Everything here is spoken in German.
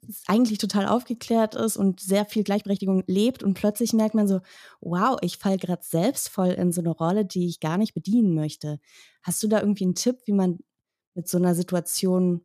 eigentlich total aufgeklärt ist und sehr viel Gleichberechtigung lebt und plötzlich merkt man so wow ich falle gerade selbst voll in so eine Rolle die ich gar nicht bedienen möchte hast du da irgendwie einen Tipp wie man mit so einer Situation